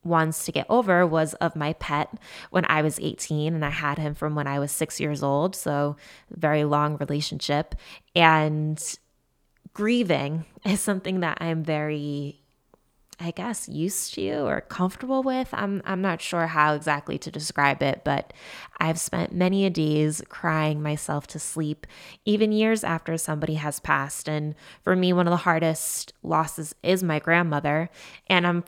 ones to get over was of my pet when I was 18 and I had him from when I was 6 years old, so very long relationship and grieving is something that I'm very i guess used to or comfortable with I'm, I'm not sure how exactly to describe it but i've spent many a days crying myself to sleep even years after somebody has passed and for me one of the hardest losses is my grandmother and i'm